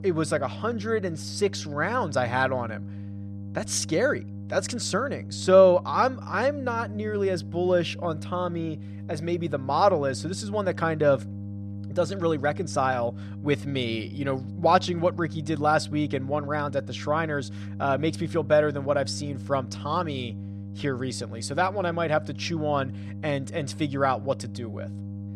it was like 106 rounds i had on him that's scary that's concerning so i'm i'm not nearly as bullish on tommy as maybe the model is so this is one that kind of doesn't really reconcile with me you know watching what ricky did last week and one round at the shriners uh, makes me feel better than what i've seen from tommy here recently so that one i might have to chew on and and figure out what to do with